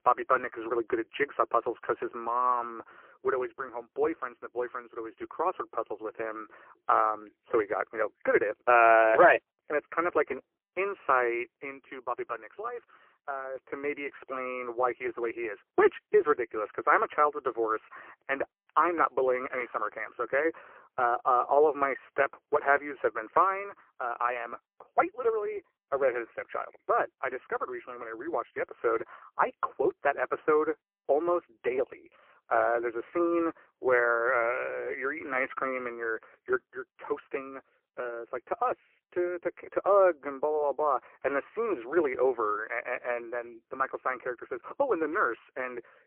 Bobby Bundick is really good at jigsaw puzzles because his mom would always bring home boyfriends and the boyfriends would always do crossword puzzles with him. Um, so he got you know, good at it. Uh, right. And it's kind of like an insight into Bobby Budnick's life uh, to maybe explain why he is the way he is, which is ridiculous because I'm a child of divorce and I'm not bullying any summer camps. Okay. Uh, uh, all of my step, what have yous have been fine. Uh, I am quite literally a redheaded stepchild, but I discovered recently when I rewatched the episode, I quote that episode almost daily. Uh, there's a scene where uh, you're eating ice cream and you're, you're, you're toasting, uh, it's like to us, to, to, to Ugg and blah, blah, blah, blah. And the scene's really over. And, and, and then the Michael Stein character says, Oh, and the nurse. And